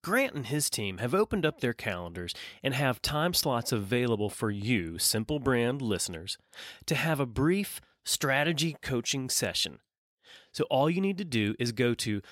grant and his team have opened up their calendars and have time slots available for you simple brand listeners to have a brief Strategy coaching session. So, all you need to do is go to